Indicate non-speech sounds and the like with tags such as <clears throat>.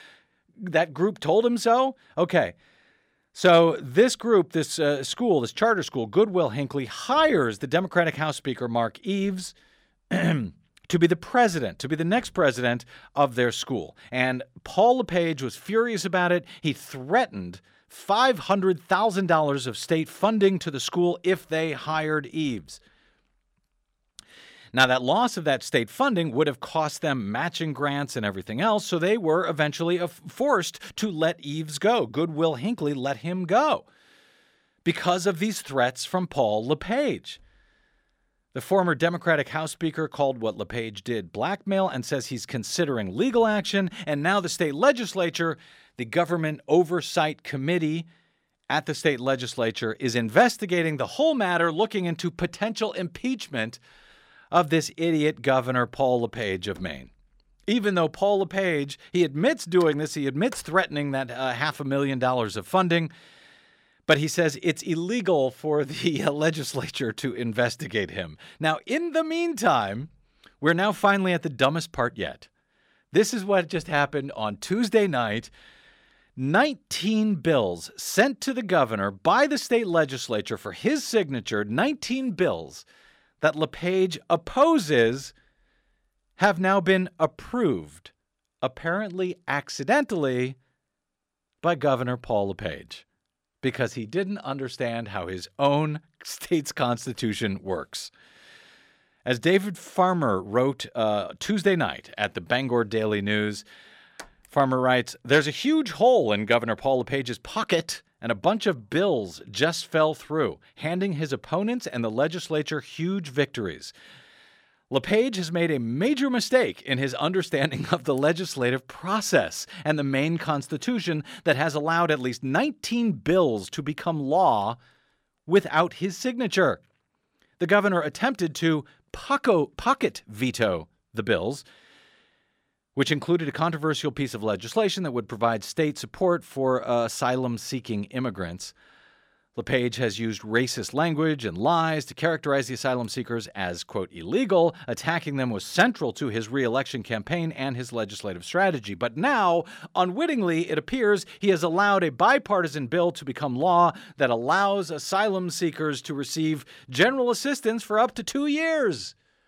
that group told him so? Okay. So, this group, this uh, school, this charter school, Goodwill Hinckley, hires the Democratic House Speaker Mark Eves <clears throat> to be the president, to be the next president of their school. And Paul LePage was furious about it. He threatened. $500,000 of state funding to the school if they hired Eaves. Now that loss of that state funding would have cost them matching grants and everything else, so they were eventually forced to let Eaves go. Goodwill Hinckley let him go. Because of these threats from Paul LePage. The former Democratic House Speaker called what LePage did blackmail and says he's considering legal action and now the state legislature, the government oversight committee at the state legislature is investigating the whole matter looking into potential impeachment of this idiot governor Paul LePage of Maine. Even though Paul LePage he admits doing this he admits threatening that uh, half a million dollars of funding but he says it's illegal for the legislature to investigate him. Now, in the meantime, we're now finally at the dumbest part yet. This is what just happened on Tuesday night. 19 bills sent to the governor by the state legislature for his signature, 19 bills that LePage opposes, have now been approved, apparently accidentally, by Governor Paul LePage. Because he didn't understand how his own state's constitution works. As David Farmer wrote uh, Tuesday night at the Bangor Daily News, Farmer writes There's a huge hole in Governor Paul LePage's pocket, and a bunch of bills just fell through, handing his opponents and the legislature huge victories lepage has made a major mistake in his understanding of the legislative process and the main constitution that has allowed at least 19 bills to become law without his signature the governor attempted to pocket veto the bills which included a controversial piece of legislation that would provide state support for asylum-seeking immigrants LePage has used racist language and lies to characterize the asylum seekers as, quote, illegal. Attacking them was central to his reelection campaign and his legislative strategy. But now, unwittingly, it appears he has allowed a bipartisan bill to become law that allows asylum seekers to receive general assistance for up to two years.